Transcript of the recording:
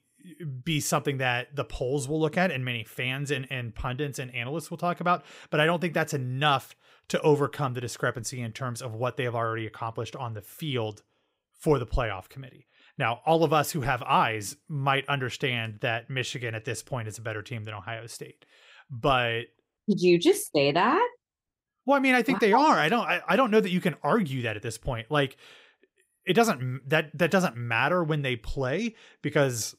be something that the polls will look at, and many fans and and pundits and analysts will talk about. But I don't think that's enough to overcome the discrepancy in terms of what they have already accomplished on the field for the playoff committee now all of us who have eyes might understand that michigan at this point is a better team than ohio state but did you just say that well i mean i think wow. they are i don't I, I don't know that you can argue that at this point like it doesn't that that doesn't matter when they play because